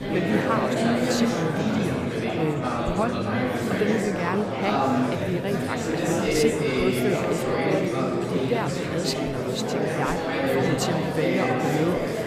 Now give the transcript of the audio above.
Men vi har også nogle principper og nogle værdier øh, i behold, og dem vil vi gerne have, at vi rent faktisk, at man kan se både før og efter et valg. Og det er der, vi adskiller os, tænker jeg, i forhold til, om vi vælger at gå med